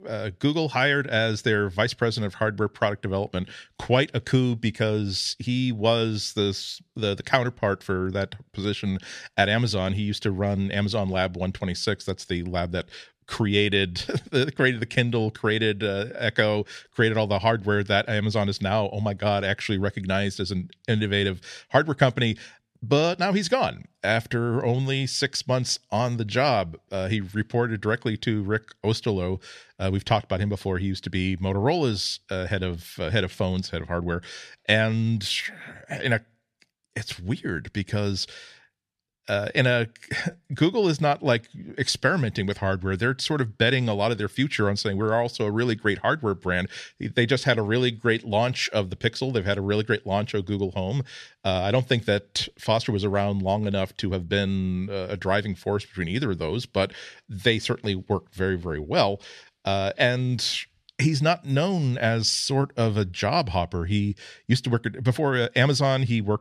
Google hired as their vice president of hardware product development, quite a coup because he was this, the the counterpart for that position at Amazon. He used to run Amazon Lab One Twenty Six. That's the lab that created created the Kindle, created uh, Echo, created all the hardware that Amazon is now. Oh my God, actually recognized as an innovative hardware company but now he's gone after only 6 months on the job uh, he reported directly to Rick Ostalo. Uh we've talked about him before he used to be Motorola's uh, head of uh, head of phones head of hardware and in a, it's weird because uh, in a google is not like experimenting with hardware they're sort of betting a lot of their future on saying we're also a really great hardware brand they just had a really great launch of the pixel they've had a really great launch of google home uh, i don't think that foster was around long enough to have been a driving force between either of those but they certainly work very very well uh, and he's not known as sort of a job hopper. He used to work at before Amazon. He